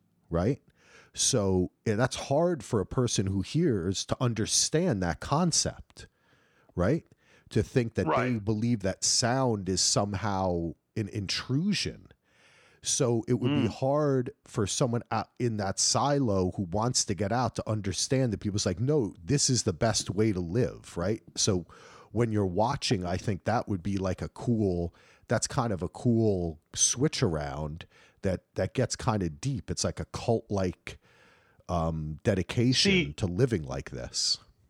right? So, and that's hard for a person who hears to understand that concept, right? To think that right. they believe that sound is somehow an intrusion so it would mm. be hard for someone out in that silo who wants to get out to understand that people's like no this is the best way to live right so when you're watching i think that would be like a cool that's kind of a cool switch around that that gets kind of deep it's like a cult-like um dedication See, to living like this